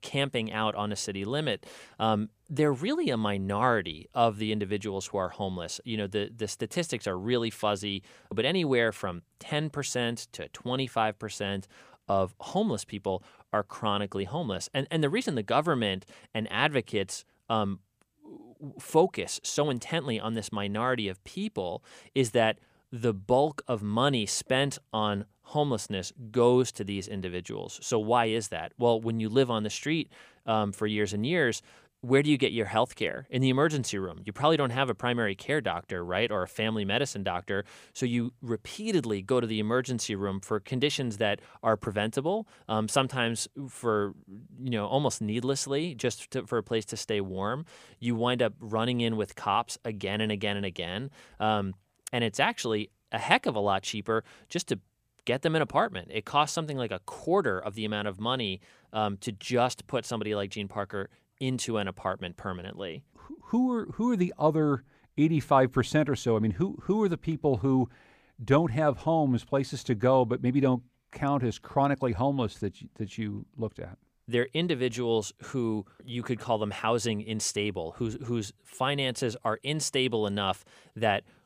camping out on a city limit—they're um, really a minority of the individuals who are homeless. You know, the, the statistics are really fuzzy, but anywhere from ten percent to twenty-five percent of homeless people are chronically homeless. And and the reason the government and advocates. Um, Focus so intently on this minority of people is that the bulk of money spent on homelessness goes to these individuals. So, why is that? Well, when you live on the street um, for years and years, where do you get your health care in the emergency room you probably don't have a primary care doctor right or a family medicine doctor so you repeatedly go to the emergency room for conditions that are preventable um, sometimes for you know almost needlessly just to, for a place to stay warm you wind up running in with cops again and again and again um, and it's actually a heck of a lot cheaper just to get them an apartment it costs something like a quarter of the amount of money um, to just put somebody like gene parker into an apartment permanently. Who are who are the other 85% or so? I mean, who, who are the people who don't have homes places to go but maybe don't count as chronically homeless that you, that you looked at. They're individuals who you could call them housing unstable, whose whose finances are unstable enough that